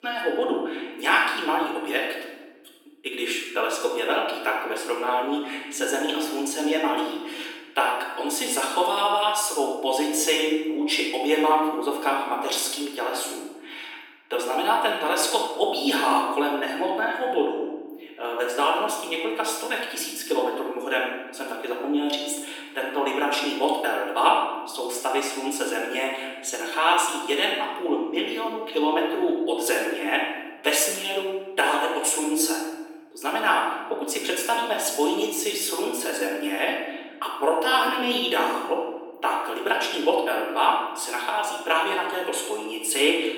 bodu nějaký malý objekt, i když teleskop je velký, tak ve srovnání se Zemí a Sluncem je malý, tak on si zachovává svou pozici vůči oběma v úvozovkách mateřským tělesům. To znamená, ten teleskop obíhá kolem nehmotného bodu ve vzdálenosti několika stovek tisíc kilometrů. Mimochodem, to jsem taky zapomněl říct, tento librační bod L2, Soustavy Slunce-Země se nachází 1,5 milionu kilometrů od Země ve směru dále od Slunce. To znamená, pokud si představíme spojnici Slunce-Země a protáhneme ji dál, tak librační bod L2 se nachází právě na této spojnici